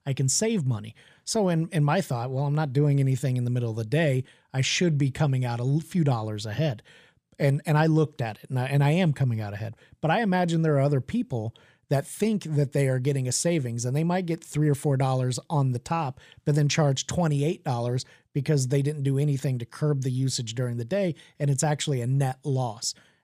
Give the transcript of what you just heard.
i can save money so in in my thought well i'm not doing anything in the middle of the day i should be coming out a few dollars ahead and, and i looked at it and I, and I am coming out ahead but i imagine there are other people that think that they are getting a savings and they might get three or four dollars on the top but then charge $28 because they didn't do anything to curb the usage during the day and it's actually a net loss